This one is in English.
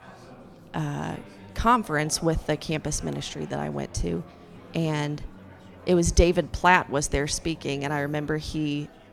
conference with the campus ministry that I went to, and it was David Platt was there speaking, and I remember he